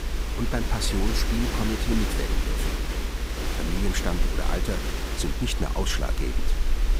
und beim Passionsspielkomitee mitwählen dürfen. Familienstand oder Alter sind nicht mehr ausschlaggebend,